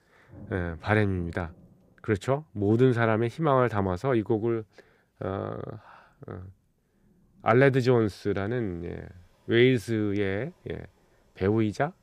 예, 바발입니다 그렇죠? 모든 사람의 희망을 담아서 이 곡을 어, 어 알레드 존스라는 예, 웨일즈의 예, 배우이자,